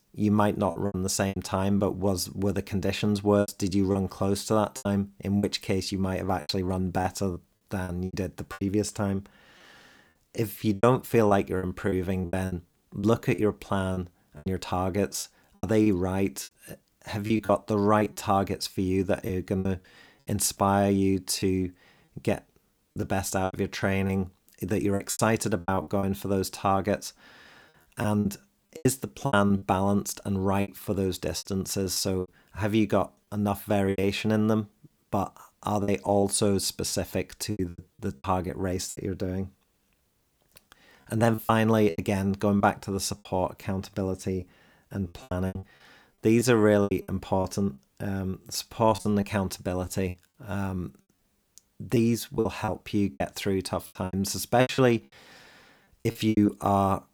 you might not run the same time, but was were the conditions worse? Did you run close to that time? In which case, you might have actually run better than you did the previous time. If you don't feel like you're improving, then look at your plan and your targets. Are they right? Have you got the right targets for you that are going to inspire you to get the best out of your training? That you're excited about going for those targets? And is the plan balanced and right for those distances? So have you got enough variation in them, but are they also specific to the, the target race that you're doing? and then finally again going back to the support accountability and planning these are really important um support and accountability um, these will help you get through tough times especially if you are